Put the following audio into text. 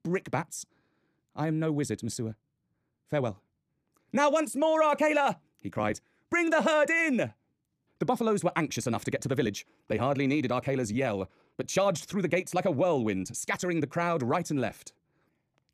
brickbats. I am no wizard, Masua. Farewell. Now, once more, Arkela, he cried. Bring the herd in. The buffaloes were anxious enough to get to the village. They hardly needed Arcela's yell, but charged through the gates like a whirlwind, scattering the crowd right and left.